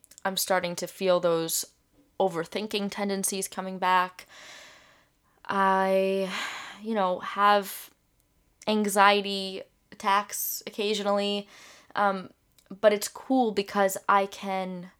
I'm starting to feel those overthinking tendencies coming back. I, you know, have anxiety attacks occasionally, um, but it's cool because I can